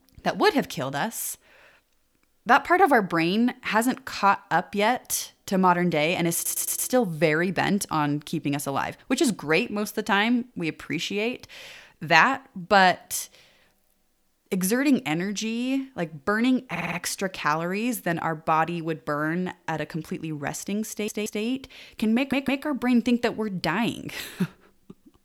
that would have killed us, that part of our brain hasn't caught up yet. To modern day, and is still very bent on keeping us alive, which is great most of the time. We appreciate that. But exerting energy, like burning extra calories than our body would burn at a completely resting state, can make our brain think that we're dying.